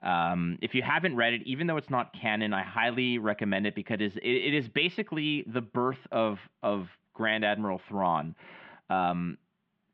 If you haven't read it, even though it's not canon, I highly recommend it because it is basically the birth of of Grand Admiral Thrawn, um,